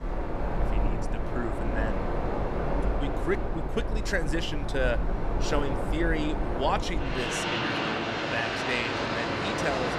if he needs the proof. And then we cri- we quickly transition to showing Theory watching this interview backstage, and then he tells.